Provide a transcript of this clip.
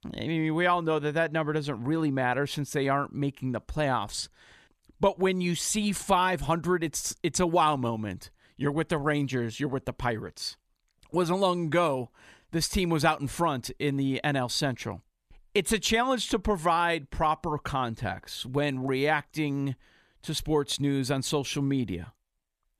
I mean, we all know that that number doesn't really matter since they aren't making the playoffs. But when you see five hundred, it's it's a wow moment. You're with the Rangers. You're with the Pirates. Wasn't long ago, this team was out in front in the NL Central. It's a challenge to provide proper context when reacting to sports news on social media.